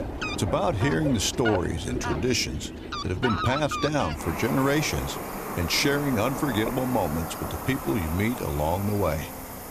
It's about hearing the stories and traditions that have been passed down for generations and sharing unforgettable moments with the people you meet along the way.